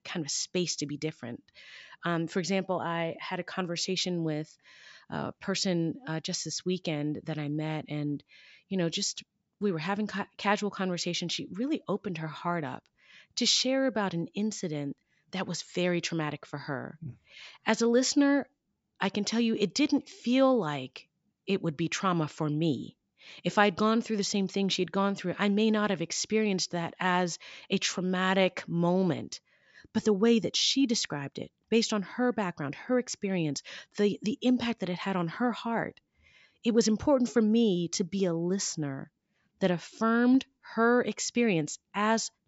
kind of space to be different um, for example i had a conversation with a person uh, just this weekend that i met and you know just we were having ca- casual conversation she really opened her heart up to share about an incident that was very traumatic for her. As a listener, I can tell you it didn't feel like it would be trauma for me. If I'd gone through the same thing she had gone through, I may not have experienced that as a traumatic moment. But the way that she described it, based on her background, her experience, the the impact that it had on her heart. It was important for me to be a listener that affirmed her experience as